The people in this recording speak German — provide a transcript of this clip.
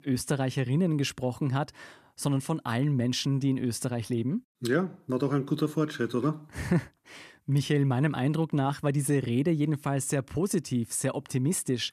Österreicherinnen gesprochen hat, sondern von allen Menschen, die in Österreich leben? Ja, war doch ein guter Fortschritt, oder? Michael, meinem Eindruck nach war diese Rede jedenfalls sehr positiv, sehr optimistisch.